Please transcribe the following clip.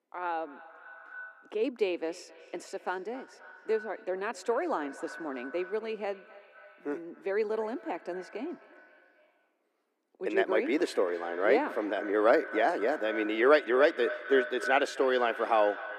Gabe Davis and Stephon Diggs. Those are, they're not storylines this morning. They really had hmm. very little impact on this game. Would and that agree? might be the storyline, right yeah. from them you're right yeah, yeah I mean you're right you're right there's it's not a storyline for how